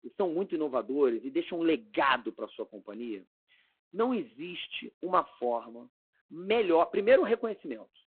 e são muito inovadores e deixam um legado para sua companhia, não existe uma forma melhor. Primeiro, o reconhecimento.